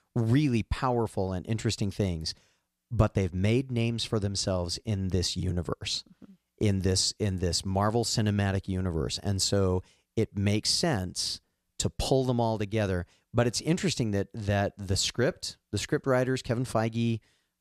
really powerful and interesting things, but they've made names for themselves in this universe, mm-hmm. in this in this Marvel Cinematic Universe. And so it makes sense to pull them all together. But it's interesting that that the script, the script writers, Kevin Feige.